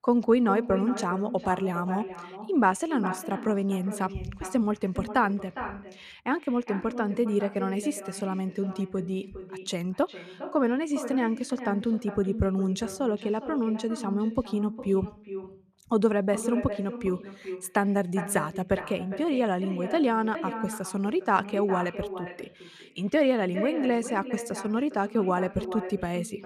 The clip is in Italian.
con cui noi pronunciamo o parliamo in base alla nostra provenienza. Questo è molto importante. È anche molto importante dire che non esiste solamente un tipo di accento, come non esiste neanche soltanto un tipo di pronuncia, solo che la pronuncia, diciamo, è un pochino più o dovrebbe essere un pochino più standardizzata, perché in teoria la lingua italiana ha questa sonorità che è uguale per tutti. In teoria la lingua inglese ha questa sonorità che è uguale per tutti i paesi